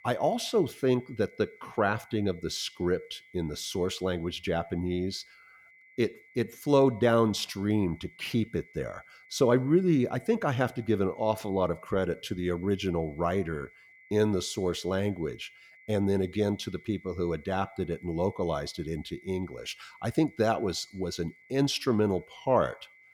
I also think that the crafting of the script in the source language Japanese, it it flowed downstream to keep it there. So I really I think I have to give an awful lot of credit to the original writer in the source language. And then again to the people who adapted it and localized it into English. I think that was, was an instrumental part